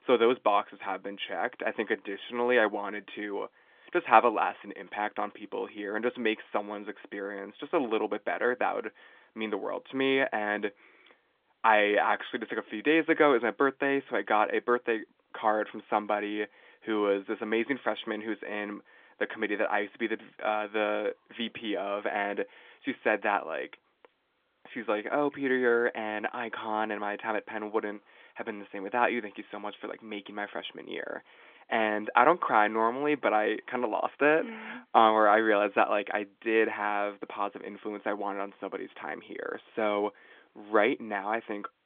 so those boxes have been checked i think additionally i wanted to just have a lasting impact on people here and just make someone's experience just a little bit better. That would mean the world to me. And I actually, just like a few days ago, it was my birthday, so I got a birthday card from somebody who was this amazing freshman who's in the committee that I used to be the, uh, the VP of. And she said that, like, she's like, "'Oh, Peter, you're an icon, "'and my time at Penn wouldn't have been the same without you. "'Thank you so much for, like, making my freshman year.'" and i don't cry normally but i kind of lost it um, where i realized that like i did have the positive influence i wanted on somebody's time here so right now i think